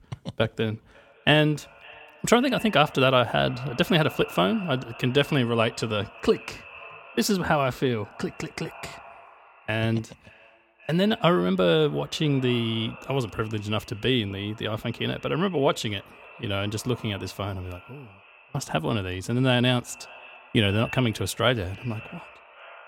back then. And I'm trying to think. I think after that, I had—I definitely had a flip phone. I can definitely relate to the click. This is how I feel: click, click, click. And and then I remember watching the—I wasn't privileged enough to be in the the iPhone keynote, but I remember watching it. You know, and just looking at this phone, i be like, oh, I must have one of these. And then they announced. You know they're not coming to Australia, and I'm like, "What?